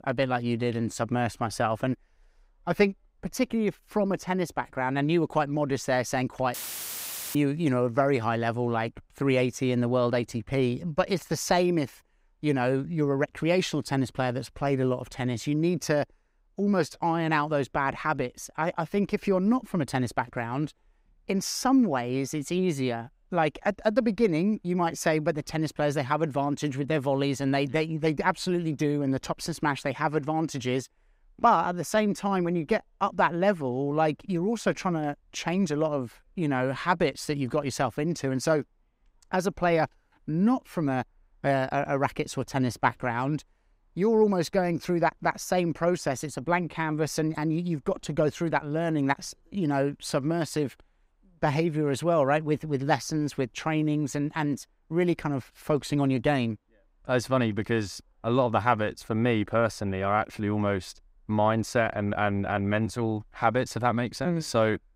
a bit like you did, and submersed myself. And I think, particularly from a tennis background, and you were quite modest there, saying quite mean, you you know, a very high level, like three eighty in the world ATP. But it's the same if you know you're a recreational tennis player that's played a lot of tennis. You need to almost iron out those bad habits. I, I think if you're not from a tennis background, in some ways it's easier. Like at, at the beginning you might say, but the tennis players they have advantage with their volleys and they they, they absolutely do and the tops and smash they have advantages. But at the same time when you get up that level, like you're also trying to change a lot of, you know, habits that you've got yourself into. And so as a player not from a a, a rackets or tennis background, you're almost going through that that same process. it's a blank canvas and and you have got to go through that learning that's you know submersive behavior as well right with with lessons with trainings and and really kind of focusing on your game it's funny because a lot of the habits for me personally are actually almost mindset and and and mental habits if that makes sense mm-hmm. so